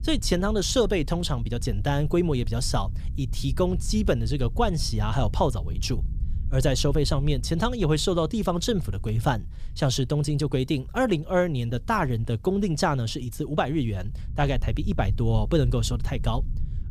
所以浅汤的设备通常比较简单，规模也比较小，以提供基本的这个盥洗啊，还有泡澡为主。而在收费上面，钱汤也会受到地方政府的规范，像是东京就规定，二零二二年的大人的公定价呢是一次五百日元，大概台币一百多，不能够收得太高